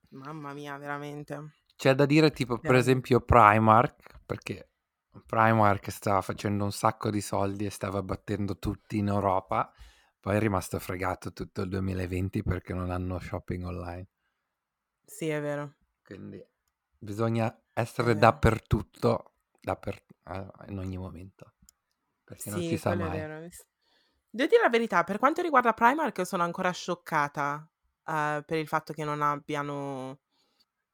Mamma mia, veramente. C'è da dire, tipo, sì. per esempio, Primark, perché Primark stava facendo un sacco di soldi e stava battendo tutti in Europa, poi è rimasto fregato tutto il 2020 perché non hanno shopping online. Sì, è vero. Quindi bisogna essere dappertutto. Da per... in ogni momento perché sì, non si sa è mai vero. devo dire la verità per quanto riguarda Primark sono ancora scioccata uh, per il fatto che non abbiano